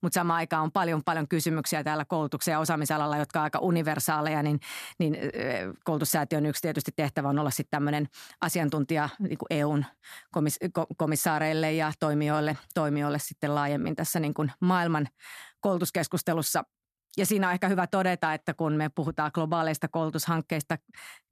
mutta sama aikaan on paljon paljon kysymyksiä täällä koulutuksen ja osaamisalalla, jotka ovat aika universaaleja. Niin, niin koulutussäätiön yksi tietysti tehtävä on olla sitten tämmöinen asiantuntija niin EU-komissaareille komis, ja toimijoille, toimijoille sitten laajemmin tässä niin kuin maailman koulutuskeskustelussa. Ja siinä on ehkä hyvä todeta, että kun me puhutaan globaaleista koulutushankkeista